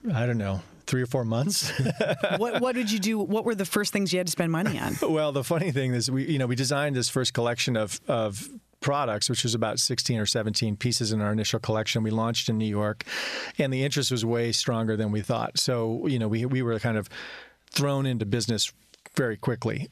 I don't know. Three or four months. what What did you do? What were the first things you had to spend money on? Well, the funny thing is, we you know we designed this first collection of, of products, which was about sixteen or seventeen pieces in our initial collection. We launched in New York, and the interest was way stronger than we thought. So you know we we were kind of thrown into business. Very quickly,